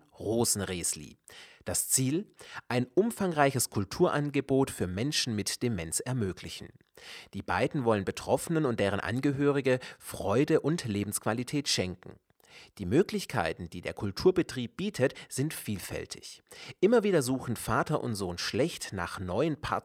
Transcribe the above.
Rosenresli. Das Ziel? Ein umfangreiches Kulturangebot für Menschen mit Demenz ermöglichen. Die beiden wollen Betroffenen und deren Angehörige Freude und Lebensqualität schenken. Die Möglichkeiten, die der Kulturbetrieb bietet, sind vielfältig. Immer wieder suchen Vater und Sohn schlecht nach neuen